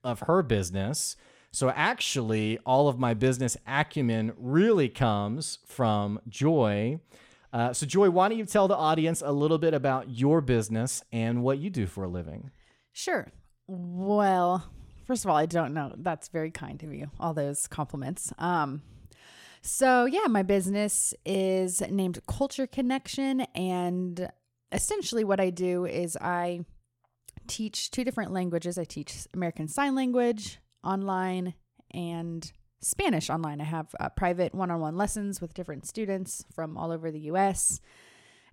of her business. So, actually, all of my business acumen really comes from Joy. Uh, so, Joy, why don't you tell the audience a little bit about your business and what you do for a living? Sure. Well, first of all, I don't know. That's very kind of you, all those compliments. Um, so, yeah, my business is named Culture Connection. And essentially, what I do is I. Teach two different languages. I teach American Sign Language online and Spanish online. I have uh, private one on one lessons with different students from all over the US.